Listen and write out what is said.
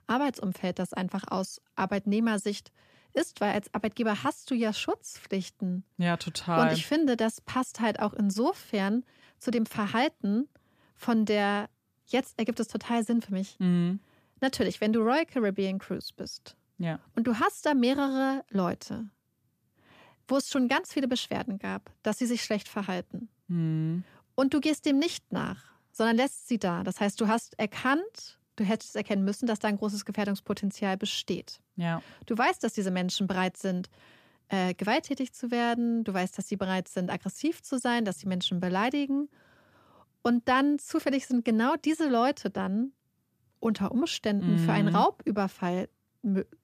Arbeitsumfeld das einfach aus Arbeitnehmersicht ist. Weil als Arbeitgeber hast du ja Schutzpflichten. Ja, total. Und ich finde, das passt halt auch insofern zu dem Verhalten, von der jetzt ergibt es total Sinn für mich. Mhm. Natürlich, wenn du Royal Caribbean Cruise bist yeah. und du hast da mehrere Leute, wo es schon ganz viele Beschwerden gab, dass sie sich schlecht verhalten. Mm. Und du gehst dem nicht nach, sondern lässt sie da. Das heißt, du hast erkannt, du hättest erkennen müssen, dass da ein großes Gefährdungspotenzial besteht. Yeah. Du weißt, dass diese Menschen bereit sind, äh, gewalttätig zu werden. Du weißt, dass sie bereit sind, aggressiv zu sein, dass sie Menschen beleidigen. Und dann zufällig sind genau diese Leute dann unter Umständen für einen Raubüberfall mü-